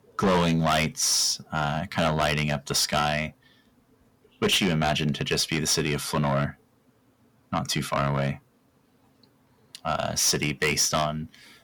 glowing lights uh, kind of lighting up the sky, which you imagine to just be the city of Flanor, not too far away. A uh, city based on